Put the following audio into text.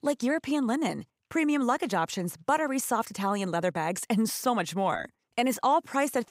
like European linen, premium luggage options, buttery soft Italian leather bags, and so much more. And it's all priced at